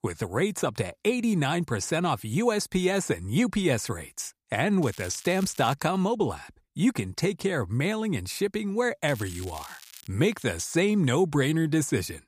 with rates up to 89% off USPS and UPS rates, and with the Stamps.com mobile app. You can take care of mailing and shipping wherever you are. Make the same no brainer decision